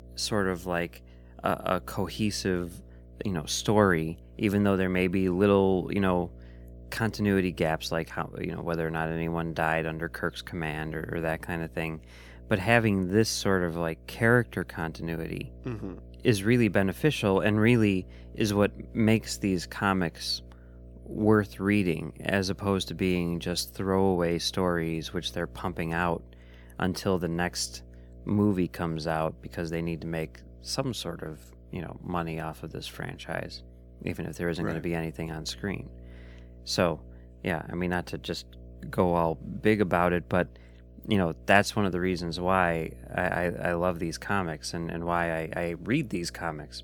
sort of like a, a cohesive you know story even though there may be little you know continuity gaps like how you know whether or not anyone died under kirk's command or, or that kind of thing but having this sort of like character continuity. mm-hmm is really beneficial and really is what makes these comics worth reading as opposed to being just throwaway stories which they're pumping out until the next movie comes out because they need to make some sort of, you know, money off of this franchise even if there isn't right. going to be anything on screen. So, yeah, I mean not to just go all big about it, but you know that's one of the reasons why i, I, I love these comics and, and why I, I read these comics